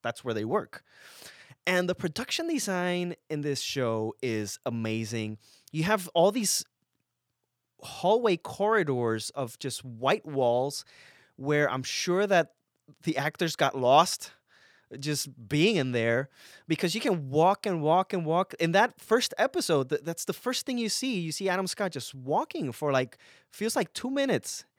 That's where they work. And the production design in this show is amazing. You have all these hallway corridors of just white walls where I'm sure that the actors got lost just being in there because you can walk and walk and walk in that first episode that's the first thing you see you see adam scott just walking for like feels like two minutes